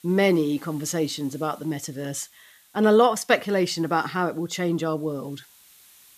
many conversations about the metaverse and a lot of speculation about how it will change our world.